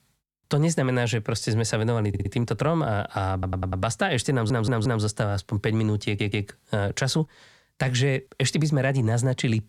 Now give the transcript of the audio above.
to neznamená, že proste sme sa venovali týmto trom a, a basta ešte nám zostáva aspoň 5 minútiek času takže ešte by sme radi naznačili